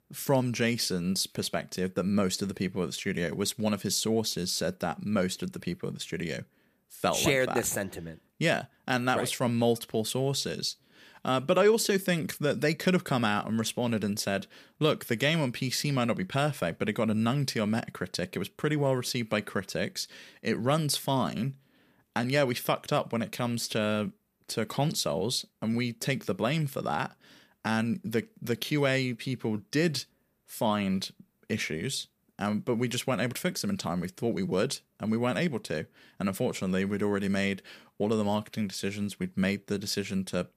from Jason's perspective that most of the people at the studio it was one of his sources said that most of the people at the studio felt shared like that. this sentiment. Yeah, and that right. was from multiple sources. Uh, but I also think that they could have come out and responded and said, "Look, the game on PC might not be perfect, but it got a ninety on Metacritic. It was pretty well received by critics. It runs fine. And yeah, we fucked up when it comes to to consoles, and we take the blame for that. And the the QA people did find issues." Um, but we just weren't able to fix them in time. We thought we would, and we weren't able to. And unfortunately, we'd already made all of the marketing decisions. We'd made the decision to